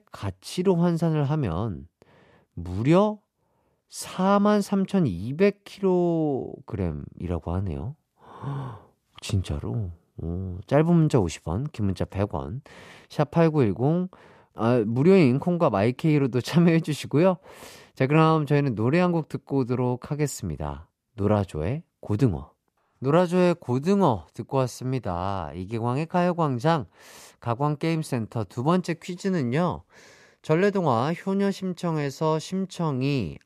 가치로 환산을 하면, 무려 43,200kg이라고 하네요. 진짜로. 짧은 문자 50원, 긴 문자 100원, 샤8910, 무료인 콩과 마이케이로도 참여해 주시고요. 자, 그럼 저희는 노래 한곡 듣고 오도록 하겠습니다. 노라조의 고등어. 노라조의 고등어 듣고 왔습니다. 이기광의 가요광장, 가광게임센터 두 번째 퀴즈는요. 전래동화 효녀심청에서 심청이